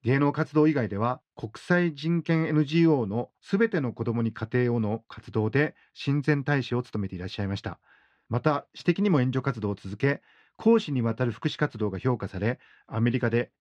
芸能活動以外では国際人権 NGO のすべての子どもに家庭をの活動で親善大使を務めていらっしゃいましたまた私的にも援助活動を続け講師にわたる福祉活動が評価され、アメリカで